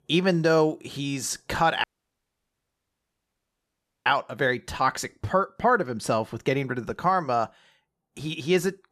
even though he's cut out a very toxic per- part of himself with getting rid of the karma. He, he isn't